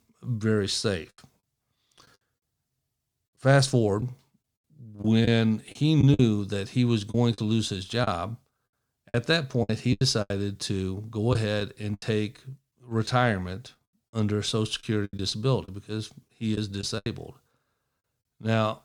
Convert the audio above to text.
very safe fast forward when he knew that he was going to lose his job at that point he decided to go ahead and take retirement under social security disability because he is disabled now